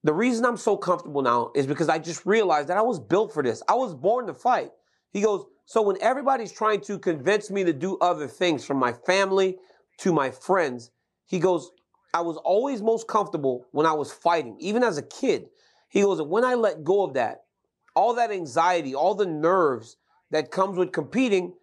The reason I'm so comfortable now is because I just realized that I was built for this. I was born to fight. He goes, So when everybody's trying to convince me to do other things, from my family to my friends, he goes i was always most comfortable when i was fighting even as a kid he goes when i let go of that all that anxiety all the nerves that comes with competing